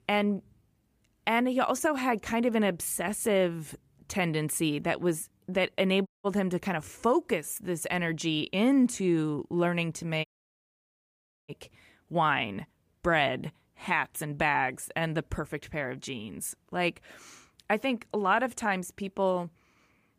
and and he also had kind of an obsessive tendency that was that enabled him to kind of focus this energy into learning to make wine, bread, hats and bags and the perfect pair of jeans. Like I think a lot of times people